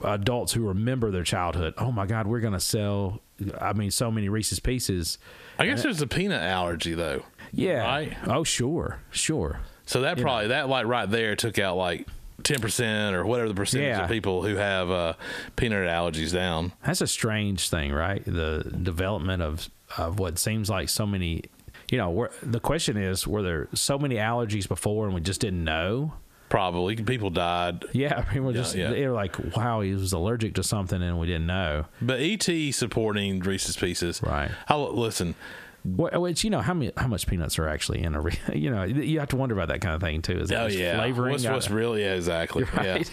adults who remember their childhood. Oh, my God, we're going to sell. I mean, so many Reese's Pieces. I guess and there's it, a peanut allergy, though. Yeah. Right. Oh, sure, sure. So that you probably know. that like right there took out like ten percent or whatever the percentage yeah. of people who have uh peanut allergies. Down. That's a strange thing, right? The development of of what seems like so many, you know, the question is, were there so many allergies before, and we just didn't know. Probably people died. Yeah, people I mean, yeah, just yeah. they were like, wow, he was allergic to something and we didn't know. But E. T. Supporting Reese's Pieces, right? I listen, what, which you know how many how much peanuts are actually in a, you know, you have to wonder about that kind of thing too. Is that oh, yeah. flavoring? What's, what's really yeah, exactly. Right. Yeah,